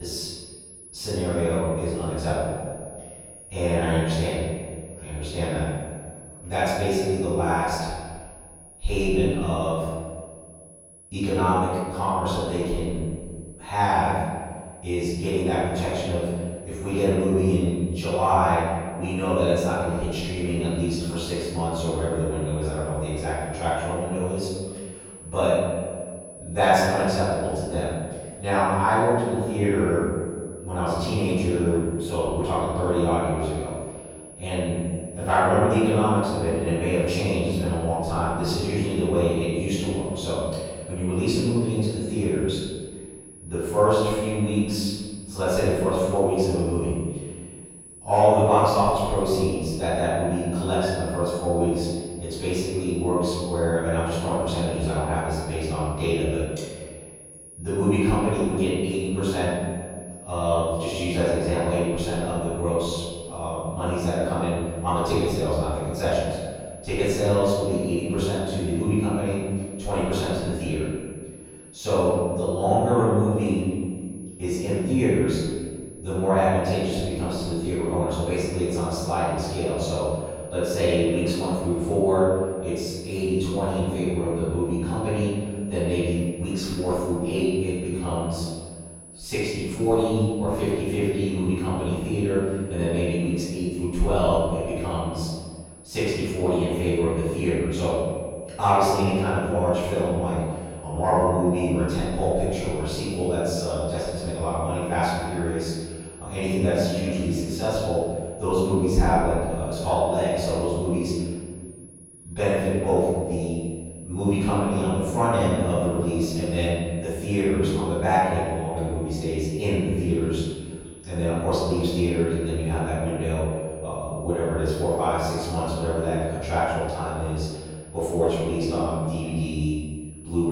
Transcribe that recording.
scenario is unacceptable and i understand it i understand that that's basically the last haven of economic commerce that they can have is getting that protection of if we get a movie in july we know that it's not going to hit streaming at least for 6 months or whatever the window is i don't know what the exact contractual window is but that's unacceptable to them now, I worked in the theater when I was a teenager, so we're talking 30 odd years ago. And if I remember the economics of it, and it may have changed, it's been a long time, this is usually the way it used to work. So, when you release a movie into the theaters, the first few weeks, so let's say the first four weeks of a movie, all of the box office proceeds that that movie collects in the first four weeks, it's basically works where, and I'm just throwing percentages, I don't have this based on data, but the movie company would get 80% of just to use as an example 80% of the gross uh, monies that are coming on the ticket sales not the concessions ticket sales would be 80% to the movie company 20% to the theater so the longer a movie is in theaters the more advantageous it becomes to the theater owner so basically it's on a sliding scale so let's say weeks one through four it's 80-20 in favor of the movie company then maybe weeks 4 through 8 it becomes 60 40 or 50 50 movie company theater and then maybe weeks 8 through 12 it becomes 60 40 in favor of the theater so obviously any kind of large film like a marvel movie or a tentpole picture or a sequel that's uh, destined to make a lot of money fast and furious uh, anything that's hugely successful those movies have what uh, is called legs so those movies benefit both the movie company on the front end of the release and then the theaters on the back end the longer the movie stays in the theaters and then of course it leaves theaters and then you have that window uh, whatever it is four five six months whatever that contractual time is before it's released on dvd